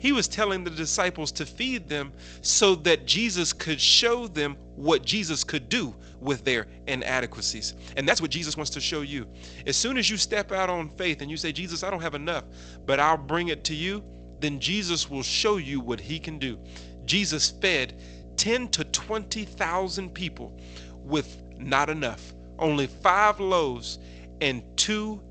He was telling the disciples to feed them so that Jesus could show them what Jesus could do with their inadequacies. And that's what Jesus wants to show you. As soon as you step out on faith and you say Jesus, I don't have enough, but I'll bring it to you, then Jesus will show you what he can do. Jesus fed 10 to 20,000 people with not enough, only 5 loaves and 2